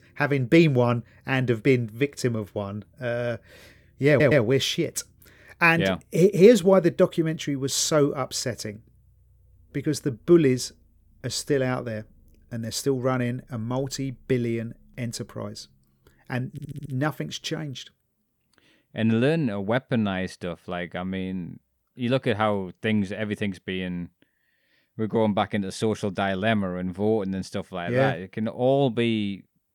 having been one and have been victim of one. Uh Yeah, we're shit. And yeah. he, here's why the documentary was so upsetting, because the bullies are still out there, and they're still running a multi-billion enterprise, and nothing's changed. And learn a weaponized stuff, like I mean. You look at how things, everything's being, we're going back into social dilemma and voting and stuff like yeah. that. It can all be